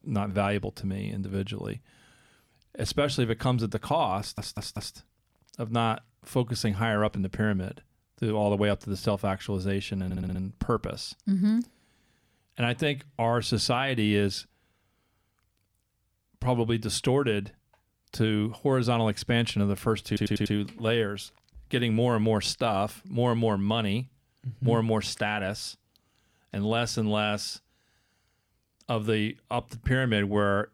Not valuable to me individually, especially if it comes at the cost of not focusing higher up in the pyramid, through all the way up to the self-actualization and purpose. Mm-hmm. And I think our society is probably distorted to horizontal expansion of the first two layers, getting more and more stuff, more and more money, mm-hmm. more and more status, and less and less of the up the pyramid where.